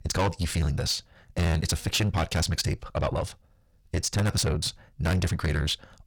It's called You Feeling This, and it's a fiction podcast mixtape about love. It's 10 episodes, nine different creators,